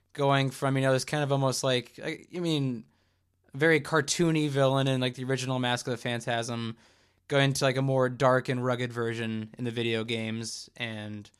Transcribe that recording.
going from, you know, this kind of almost like, I mean, very cartoony villain in like the original Mask of the Phantasm going to like a more dark and rugged version in the video games and